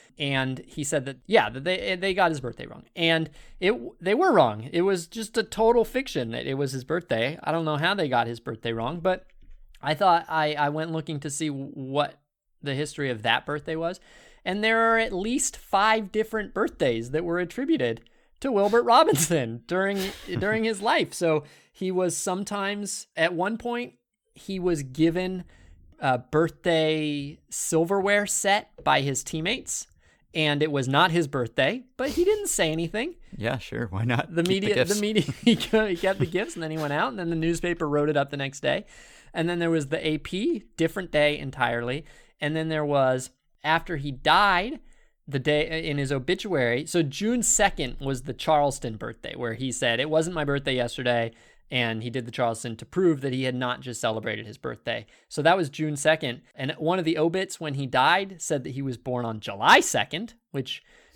and he said that, yeah, that they they got his birthday wrong, and it they were wrong. It was just a total fiction that it was his birthday. I don't know how they got his birthday wrong, but I thought I I went looking to see what the history of that birthday was. And there are at least five different birthdays that were attributed to Wilbert Robinson during during his life. So he was sometimes at one point he was given a birthday silverware set by his teammates, and it was not his birthday, but he didn't say anything. Yeah, sure. Why not? The Keep media the, the media he got the gifts and then he went out and then the newspaper wrote it up the next day. And then there was the AP, different day entirely. And then there was after he died the day in his obituary. So, June 2nd was the Charleston birthday, where he said, It wasn't my birthday yesterday. And he did the Charleston to prove that he had not just celebrated his birthday. So, that was June 2nd. And one of the obits when he died said that he was born on July 2nd, which